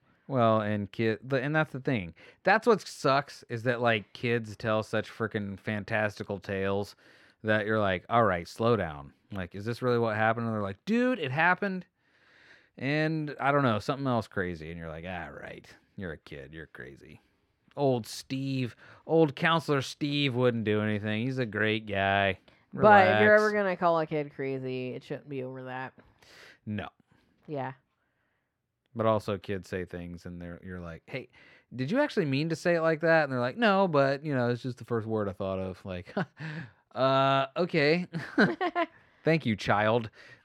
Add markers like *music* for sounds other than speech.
Well, and kid and that's the thing. That's what sucks is that like kids tell such freaking fantastical tales that you're like all right slow down like is this really what happened and they're like dude it happened and i don't know something else crazy and you're like all ah, right you're a kid you're crazy old steve old counselor steve wouldn't do anything he's a great guy Relax. but if you're ever going to call a kid crazy it shouldn't be over that no yeah but also kids say things and they're you're like hey did you actually mean to say it like that and they're like no but you know it's just the first word i thought of like *laughs* Uh okay, *laughs* thank you, child. Uh,